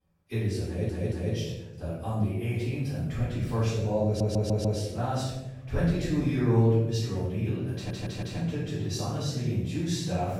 It is alleged that on the 18th and 21st of August last, 22 year old Mr. O'Neill attempted to dishonestly induce staff